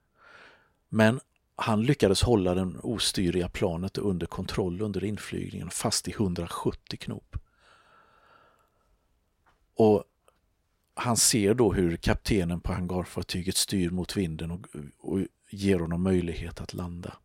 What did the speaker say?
Men han lyckades hålla det ostyriga planet under kontroll under inflygningen, fast i 170 knop. Och han ser då hur kaptenen på hangarfartyget styr mot vinden och ger honom möjlighet att landa.